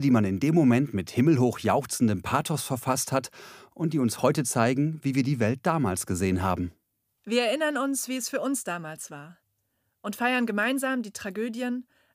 die man in dem Moment mit himmelhoch jauchzendem Pathos verfasst hat und die uns heute zeigen, wie wir die Welt damals gesehen haben. Wir erinnern uns, wie es für uns damals war, und feiern gemeinsam die Tragödien,